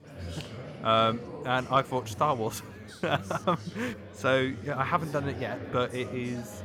um, and I thought Star Wars. yes. um, so yeah, I haven't done it yet, but it is.